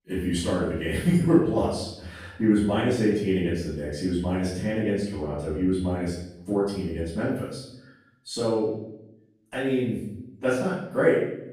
If you started the game, you were plus. He was minus 18 against the Knicks. He was minus 10 against Toronto. He was minus 14 against Memphis. So, I mean, that's not great.